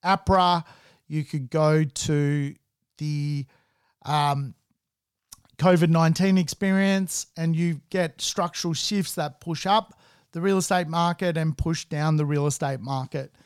APRA, you could go to the. Um, COVID 19 experience, and you get structural shifts that push up the real estate market and push down the real estate market.